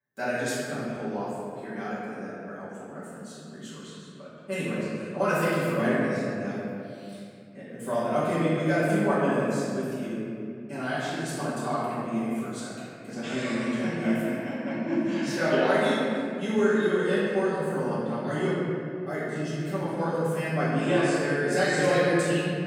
that I just kind of pull off periodically that are helpful reference and resources. But, anyways, I want to thank you for writing this and uh, and for all that. Okay, we got a few more minutes with you. And I actually just want to talk NBA for a second cuz I know you're a huge NBA fan. So, yeah. are you you were you were in Portland for a long time. Are you a Are did you become a Portland fan by being yes. out there? Is that so is that I, your team?